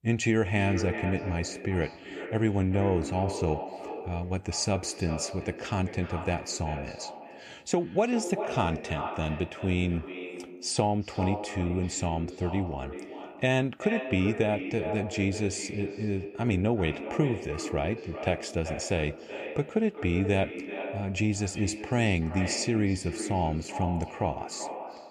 Into your hands I commit my spirit. Everyone knows also uh, what the substance, what the content of that psalm is. So, what is the content then between Psalm 22 and Psalm 31? And could it be that uh, that Jesus? Is, I mean, no way to prove this, right? The text doesn't say. But could it be that uh, Jesus is praying these series of psalms from the cross,